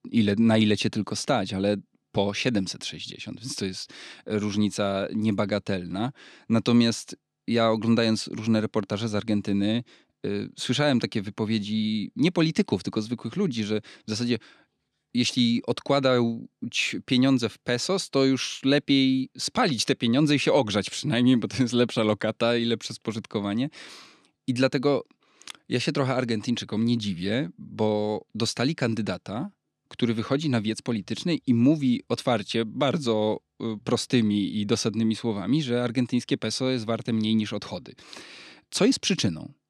ile, na ile cię tylko stać, ale po 760, więc to jest różnica niebagatelna. Natomiast ja oglądając różne reportaże z Argentyny, yy, słyszałem takie wypowiedzi nie polityków, tylko zwykłych ludzi, że w zasadzie jeśli odkładać pieniądze w PESOS, to już lepiej spalić te pieniądze i się ogrzać przynajmniej, bo to jest lepsza lokata i lepsze spożytkowanie. I dlatego ja się trochę Argentyńczykom nie dziwię, bo dostali kandydata który wychodzi na wiec polityczny i mówi otwarcie bardzo prostymi i dosadnymi słowami, że argentyńskie peso jest warte mniej niż odchody. Co jest przyczyną?